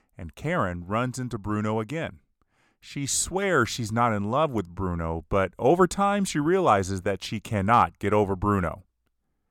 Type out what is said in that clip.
and Karen runs into Bruno again. She swears she's not in love with Bruno, but over time she realizes that she cannot get over Bruno.